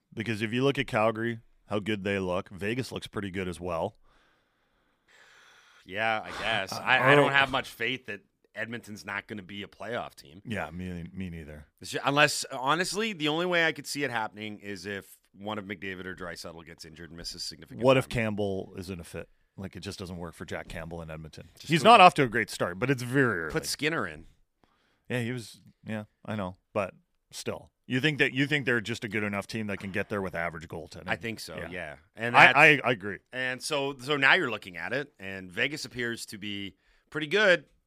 because if you look at calgary how good they look vegas looks pretty good as well yeah i guess uh, i, I are, don't have much faith that edmonton's not going to be a playoff team yeah me, me neither just, unless honestly the only way i could see it happening is if one of mcdavid or drysdale gets injured and misses significant what injury. if campbell is in a fit like it just doesn't work for Jack Campbell in Edmonton. Just he's not game. off to a great start, but it's very early. put Skinner in. Yeah, he was. Yeah, I know. But still, you think that you think they're just a good enough team that can get there with average goaltending. I think so. Yeah, yeah. and I, I I agree. And so so now you're looking at it, and Vegas appears to be pretty good.